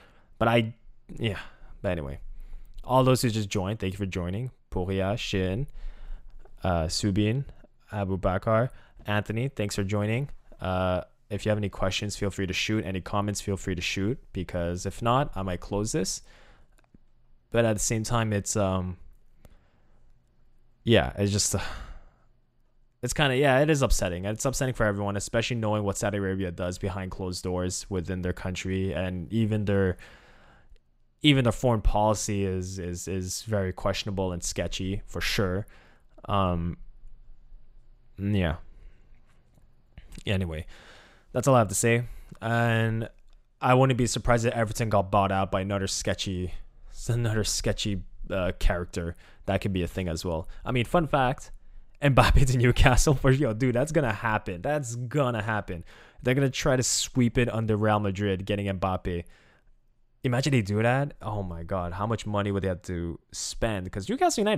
But I. Yeah. But anyway, all those who just joined, thank you for joining. Puria, Shin, uh, Subin, Abu Bakar, Anthony, thanks for joining. Uh, if you have any questions, feel free to shoot. Any comments, feel free to shoot. Because if not, I might close this. But at the same time, it's um, yeah, it's just uh, it's kind of yeah, it is upsetting. It's upsetting for everyone, especially knowing what Saudi Arabia does behind closed doors within their country, and even their even their foreign policy is is is very questionable and sketchy for sure. Um, yeah. Anyway. That's all I have to say. And I wouldn't be surprised that Everton got bought out by another sketchy, another sketchy uh, character. That could be a thing as well. I mean, fun fact Mbappe to Newcastle. for yo, Dude, that's going to happen. That's going to happen. They're going to try to sweep it under Real Madrid, getting Mbappe. Imagine they do that. Oh my God. How much money would they have to spend? Because Newcastle